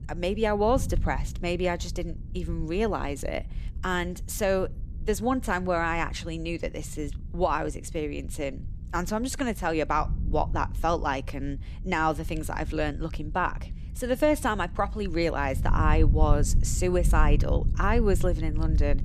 maybe I was depressed. Maybe I just didn't even realize it. And so there's one time where I actually knew that this is what I was experiencing. And so I'm just going to tell you about what that felt like and now the things that I've learned looking back. So the first time I properly realized that I was suicidal, I was living in London.